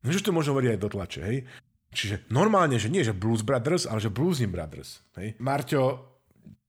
No to môžeme hovoriť aj do tlače, hej? Čiže normálne, že nie, že Blues Brothers, ale že Blues Brothers, hej? Marťo,